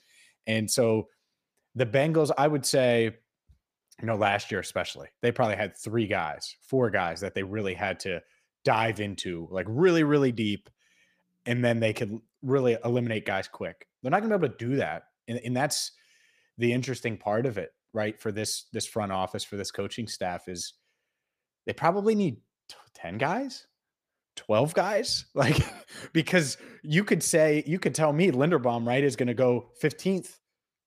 And so, the Bengals, I would say, you know, last year, especially, they probably had three guys, four guys that they really had to dive into, like really, really deep, and then they could really eliminate guys quick they're not going to be able to do that and, and that's the interesting part of it right for this this front office for this coaching staff is they probably need t- 10 guys 12 guys like because you could say you could tell me linderbaum right is going to go 15th